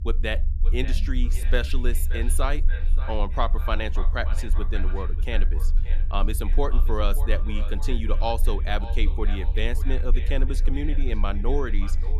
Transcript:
with that industry specialist insight on proper financial practices within the world of cannabis. Um, it's important for us that we continue to also advocate for the advancement of the cannabis community and minorities